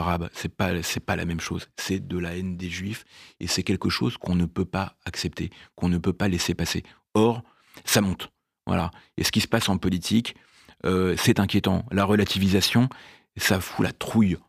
c'est pas, c'est pas la même chose, c'est de la haine des juifs et c'est quelque chose qu'on ne peut pas accepter, qu'on ne peut pas laisser passer. Or, ça monte, voilà, et ce qui se passe en politique, euh, c'est inquiétant. La relativisation, ça fout la trouille,